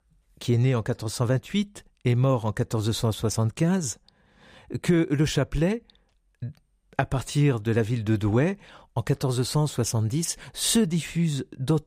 qui est né en 1428 et mort en 1475, que le chapelet, à partir de la ville de Douai, en 1470, se diffuse dans